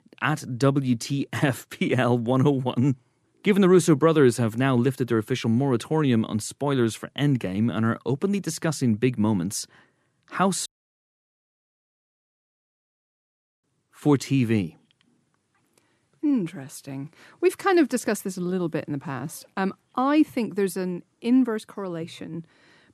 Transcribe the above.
at WTFPL101. Given the Russo brothers have now lifted their official moratorium on spoilers for Endgame and are openly discussing big moments, how soon for TV? Interesting. We've kind of discussed this a little bit in the past. Um, I think there's an inverse correlation